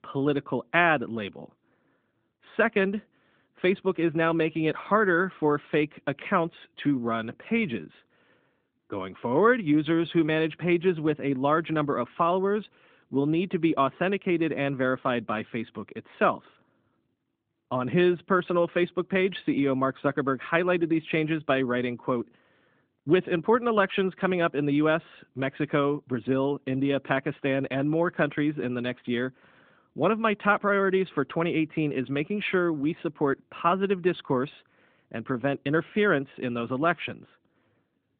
political ad label. Second, Facebook is now making it harder for fake accounts to run pages going forward users who manage pages with a large number of followers will need to be authenticated and verified by facebook itself on his personal facebook page ceo mark zuckerberg highlighted these changes by writing quote with important elections coming up in the us mexico brazil india pakistan and more countries in the next year one of my top priorities for 2018 is making sure we support positive discourse and prevent interference in those elections